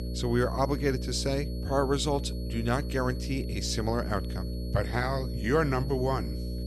So, we are obligated to say prior results do not guarantee a similar outcome. But, Hal, you're number one.